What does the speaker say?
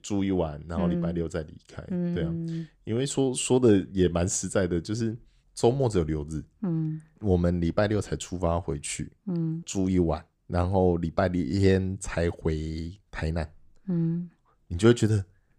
住一晚，然后礼拜六再离开、嗯嗯。对啊，因为说说的也蛮实在的，就是周末只有六日。嗯，我们礼拜六才出发回去。嗯，住一晚，然后礼拜一天才回台南。嗯，你就会觉得